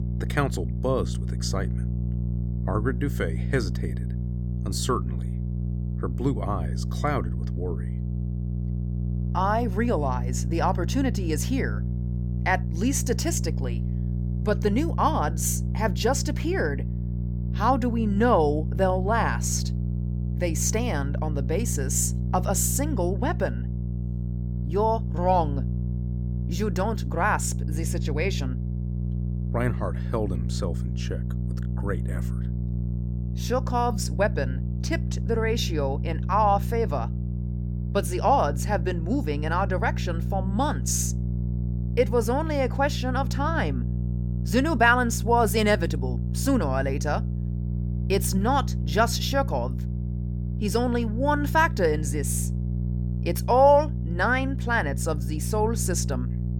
the council buzzed with excitement margaret dufay hesitated uncertainly her blue eyes clouded with worry I realize the opportunity is here, at least statistically, but the new odds have just appeared. How do we know they'll last? They stand on the basis of a single weapon. You're wrong. You don't grasp the situation. Reinhardt held himself in check with great effort. Shulkov's weapon tipped the ratio in our favor but the odds have been moving in our direction for months it was only a question of time the new balance was inevitable sooner or later. it's not just sherkov he's only one factor in this it's all nine planets of the solar system